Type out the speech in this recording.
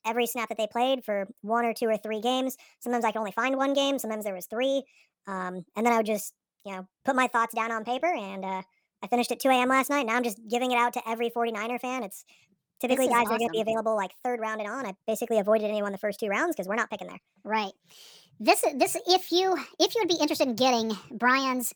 every snap that they played for one or two or three games sometimes i could only find one game sometimes there was three um and then i would just you know put my thoughts down on paper and uh i finished at 2 a.m last night now i'm just giving it out to every 49er fan it's typically guys that awesome. are going to be available like third round and on i basically avoided anyone the first two rounds because we're not picking there right this this if you if you would be interested in getting brian's